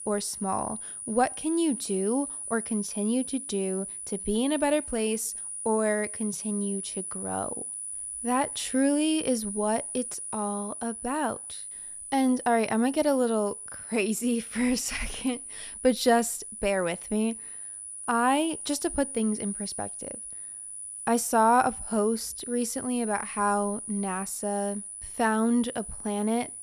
or small, what can you do or continue to do to be in a better place or continue to grow? That truly is what it's all about. And all right, I right, might get a little crazy for a second, but just bear with me. I just to put things in perspective. I saw a post recently about how NASA found a planet